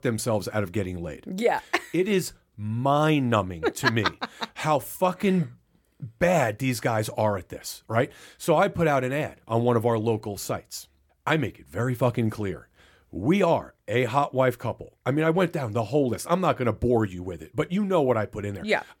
themselves out of getting laid. Yeah. It is mind numbing to me how fucking bad these guys are at this, right? So, I put out an ad on one of our local sites. I make it very fucking clear we are a hot wife couple i mean i went down the whole list i'm not going to bore you with it but you know what i put in there yeah